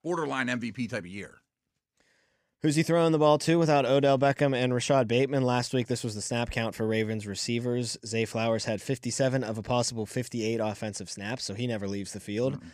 borderline MVP type of year. Who's he throwing the ball to without Odell Beckham and Rashad Bateman? Last week, this was the snap count for Ravens receivers. Zay Flowers had 57 of a possible 58 offensive snaps, so he never leaves the field.